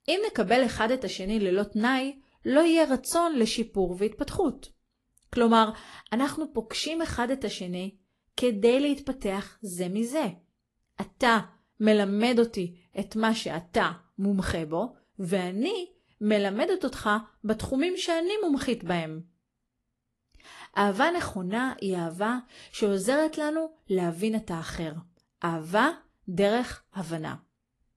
אם נקבל אחד את השני ללא תנאי, לא יהיה רצון לשיפור והתפתחות. כלומר, אנחנו פוגשים אחד את השני כדי להתפתח זה מזה. אתה מלמד אותי את מה שאתה מומחה בו, ואני מלמדת אותך בתחומים שאני מומחית בהם. אהבה נכונה היא אהבה שעוזרת לנו להבין את האחר. אהבה דרך הבנה.